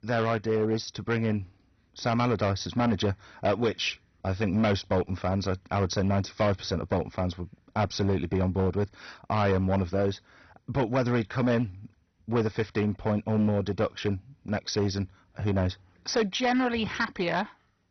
their idea is to bring in Sam Allardyce as manager, uh, which I think most Bolton fans, I, I would say 95% of Bolton fans, would absolutely be on board with. I am one of those. But whether he'd come in with a 15 point or more deduction next season, who knows? So, generally happier,